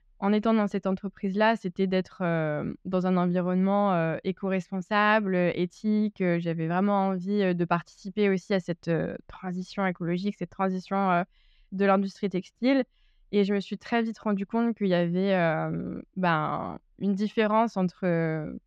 en étant dans cette entreprise-là, c'était d'être euh, dans un environnement euh, éco-responsable, éthique. J'avais vraiment envie euh, de participer aussi à cette euh, transition écologique, cette transition euh, de l'industrie textile. Et je me suis très vite rendu compte qu'il y avait euh, ben, une différence entre